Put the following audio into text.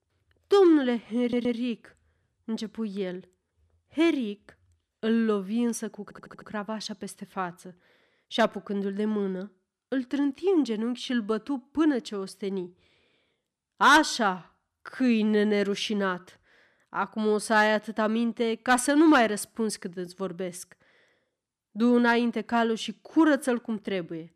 Domnule Henric, începu el. Henric îl lovi însă cu cravașa peste față și apucându-l de mână, îl trânti în genunchi și îl bătu până ce osteni. Așa, câine nerușinat!" Acum o să ai atât aminte ca să nu mai răspunzi cât îți vorbesc. Du înainte calul și curăță-l cum trebuie.